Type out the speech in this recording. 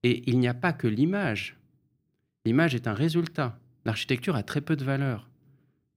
Et il n'y a pas que l'image, l'image est un résultat, l'architecture a très peu de valeur.